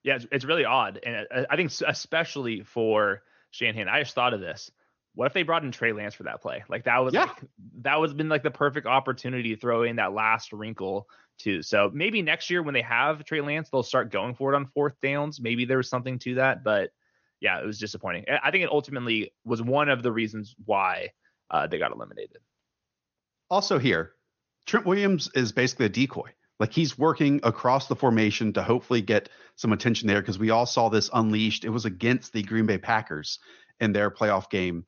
Yeah, it's really odd. And I think, especially for Shanahan, I just thought of this. What if they brought in Trey Lance for that play? Like, that was, yeah. like, that was been like the perfect opportunity to throw in that last wrinkle, too. So maybe next year, when they have Trey Lance, they'll start going for it on fourth downs. Maybe there was something to that. But yeah, it was disappointing. I think it ultimately was one of the reasons why uh, they got eliminated. Also, here, Trent Williams is basically a decoy. Like, he's working across the formation to hopefully get some attention there because we all saw this unleashed. It was against the Green Bay Packers in their playoff game